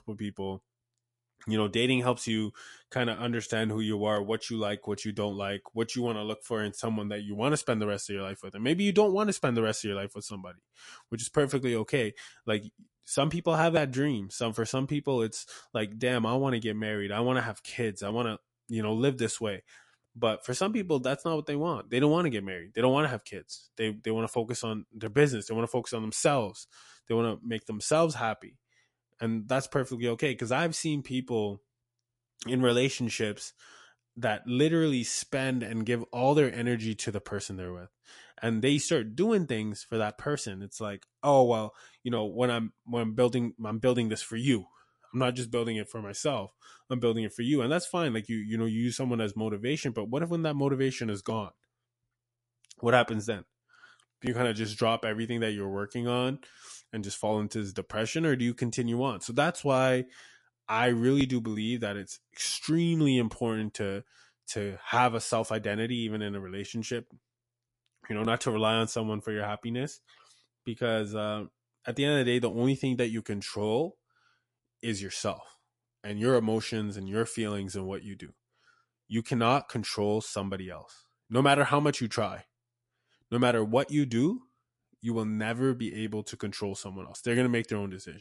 people you know dating helps you kind of understand who you are, what you like, what you don't like, what you want to look for in someone that you want to spend the rest of your life with. And maybe you don't want to spend the rest of your life with somebody, which is perfectly okay. Like some people have that dream, some for some people it's like damn, I want to get married. I want to have kids. I want to, you know, live this way. But for some people that's not what they want. They don't want to get married. They don't want to have kids. They they want to focus on their business. They want to focus on themselves. They want to make themselves happy and that's perfectly okay cuz i've seen people in relationships that literally spend and give all their energy to the person they're with and they start doing things for that person it's like oh well you know when i'm when i'm building i'm building this for you i'm not just building it for myself i'm building it for you and that's fine like you you know you use someone as motivation but what if when that motivation is gone what happens then you kind of just drop everything that you're working on and just fall into this depression or do you continue on so that's why i really do believe that it's extremely important to to have a self identity even in a relationship you know not to rely on someone for your happiness because uh, at the end of the day the only thing that you control is yourself and your emotions and your feelings and what you do you cannot control somebody else no matter how much you try no matter what you do you will never be able to control someone else. They're going to make their own